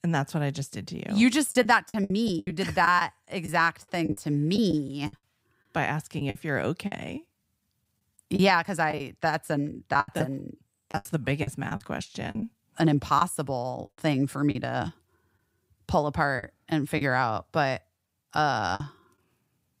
and that's what I just did to you. You just did that to me. You did that exact thing to me by asking if you're okay. Yeah, because I that's an that's that, an that's the biggest math question, an impossible thing for me to pull apart and figure out. But uh,